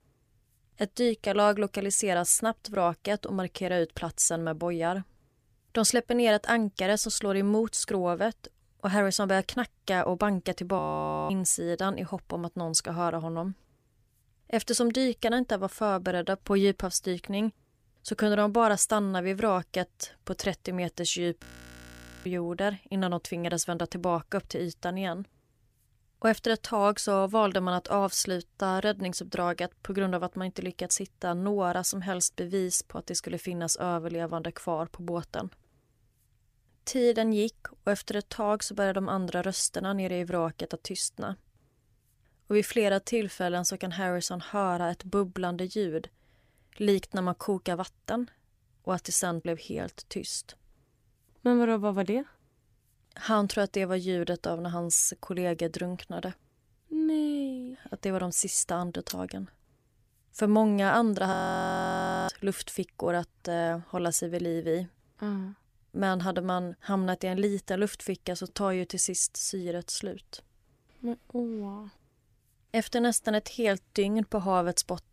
Ett dykarlag lokaliserar snabbt vraket och markerar ut platsen med bojar. De släpper ner ett ankare som slår emot skrovet och Harrison började knacka och banka tillbaka insidan i hopp om att någon ska höra honom. Eftersom dykarna inte var förberedda på så kunde de bara stanna vid vraket på 30 meters djup perioder innan de tvingades vända tillbaka upp till ytan igen. Och Efter ett tag så valde man att avsluta räddningsuppdraget på grund av att man inte lyckats hitta några som helst bevis på att det skulle finnas överlevande kvar på båten. Tiden gick och efter ett tag så började de andra rösterna nere i vraket att tystna. Och Vid flera tillfällen så kan Harrison höra ett bubblande ljud likt när man kokar vatten, och att det sen blev helt tyst. Men vadå, vad var det? Han tror att det var ljudet av när hans kollega drunknade. Nej... Att det var de sista andetagen. För Många andra hade luftfickor att eh, hålla sig vid liv i. Mm. Men hade man hamnat i en liten luftficka så tar ju till sist syret slut. Men, oh ja. Efter nästan ett helt dygn på havets